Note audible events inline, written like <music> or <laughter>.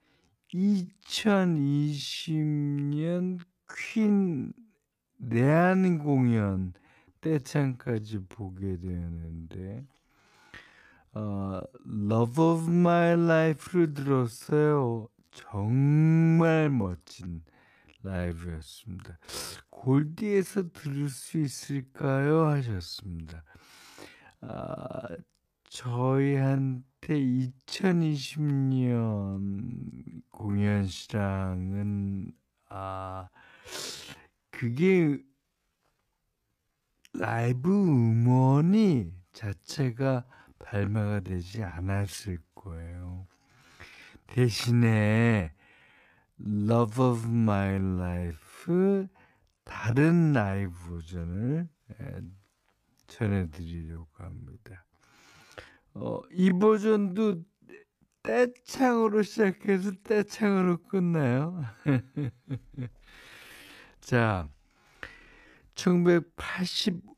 2020년 퀸 내한 공연 때창까지 보게 되었는데 어 러브 오브 마이 라이프를 들었어요 정말 멋진 라이브였습니다 골디에서 들을 수 있을까요 하셨습니다 아, 저희한테 2020년 공연 시랑은아 그게 라이브 음원이 자체가 발매가 되지 않았을 거예요. 대신에 Love of My Life 다른 라이브 버전을 전해드리려고 합니다. 어, 이 버전도 떼창으로 시작해서 떼창으로 끝나요. <laughs> 자,